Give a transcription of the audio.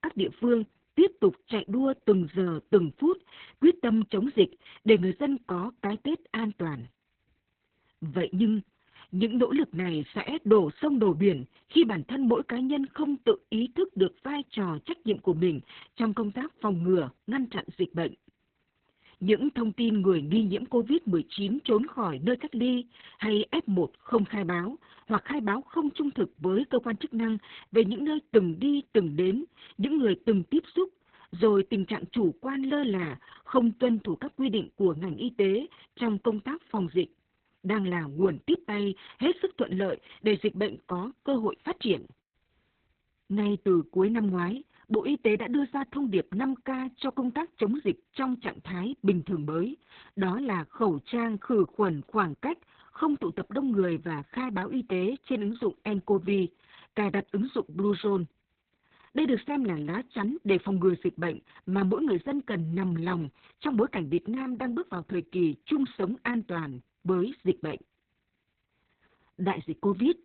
các địa phương tiếp tục chạy đua từng giờ từng phút, quyết tâm chống dịch để người dân có cái Tết an toàn. Vậy nhưng những nỗ lực này sẽ đổ sông đổ biển khi bản thân mỗi cá nhân không tự ý thức được vai trò trách nhiệm của mình trong công tác phòng ngừa, ngăn chặn dịch bệnh. Những thông tin người nghi nhiễm Covid-19 trốn khỏi nơi cách ly, hay F1 không khai báo hoặc khai báo không trung thực với cơ quan chức năng về những nơi từng đi, từng đến, những người từng tiếp xúc rồi tình trạng chủ quan lơ là, không tuân thủ các quy định của ngành y tế trong công tác phòng dịch đang là nguồn tiếp tay hết sức thuận lợi để dịch bệnh có cơ hội phát triển. Ngay từ cuối năm ngoái, Bộ Y tế đã đưa ra thông điệp 5K cho công tác chống dịch trong trạng thái bình thường mới, đó là khẩu trang khử khuẩn khoảng cách, không tụ tập đông người và khai báo y tế trên ứng dụng nCoV, cài đặt ứng dụng Blue Đây được xem là lá chắn để phòng ngừa dịch bệnh mà mỗi người dân cần nằm lòng trong bối cảnh Việt Nam đang bước vào thời kỳ chung sống an toàn với dịch bệnh. Đại dịch COVID